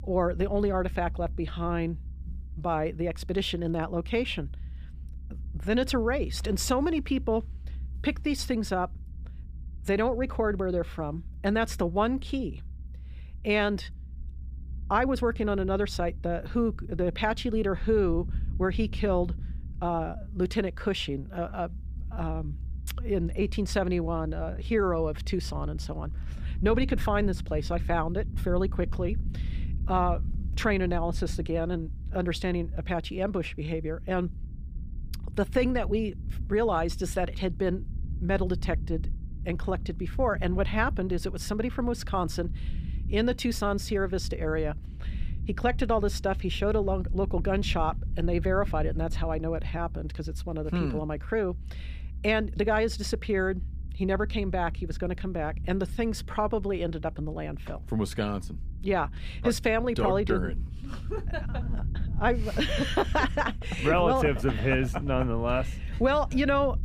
or the only artifact left behind? by the expedition in that location, then it's erased. And so many people pick these things up. They don't record where they're from. And that's the one key. And I was working on another site, the, who, the Apache leader who, where he killed uh, Lieutenant Cushing uh, uh, um, in 1871, a uh, hero of Tucson and so on. Nobody could find this place. I found it fairly quickly. Uh, train analysis again and, Understanding Apache ambush behavior. And the thing that we realized is that it had been metal detected and collected before. And what happened is it was somebody from Wisconsin in the Tucson Sierra Vista area. He collected all this stuff. He showed a lo- local gun shop and they verified it. And that's how I know it happened because it's one of the hmm. people on my crew. And the guy has disappeared. He never came back. He was going to come back. And the things probably ended up in the landfill. From Wisconsin. Yeah. His like family Doug probably did. Uh, well, relatives of his nonetheless well you know